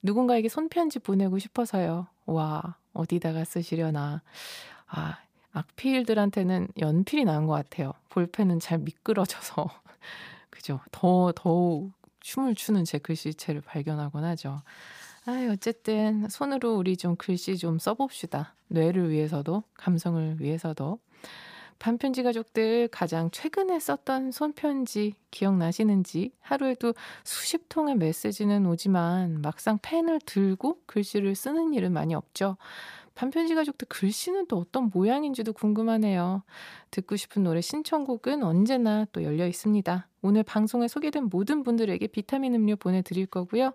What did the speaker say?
누군가에게 손편지 보내고 싶어서요. 와, 어디다가 쓰시려나. 아, 악필들한테는 연필이 나은 것 같아요. 볼펜은 잘 미끄러져서. 그죠. 더, 더욱 춤을 추는 제 글씨체를 발견하곤 하죠. 아, 어쨌든, 손으로 우리 좀 글씨 좀 써봅시다. 뇌를 위해서도, 감성을 위해서도. 반편지 가족들 가장 최근에 썼던 손편지 기억나시는지 하루에도 수십 통의 메시지는 오지만 막상 펜을 들고 글씨를 쓰는 일은 많이 없죠. 한편지 가족들 글씨는 또 어떤 모양인지도 궁금하네요. 듣고 싶은 노래 신청곡은 언제나 또 열려 있습니다. 오늘 방송에 소개된 모든 분들에게 비타민 음료 보내드릴 거고요.